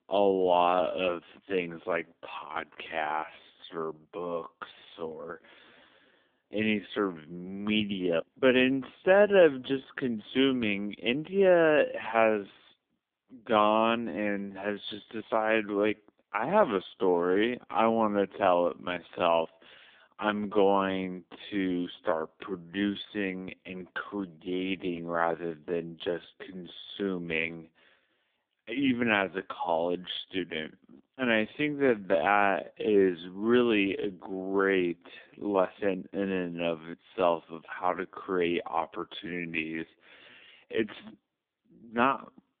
a lot of things like podcasts or books or. Any sort of media. But instead of just consuming, India has gone and has just decided, like, I have a story. I want to tell it myself. I'm going to start producing and creating rather than just consuming, even as a college student. And I think that that is really a great lesson in and of itself of how to create opportunities. It's not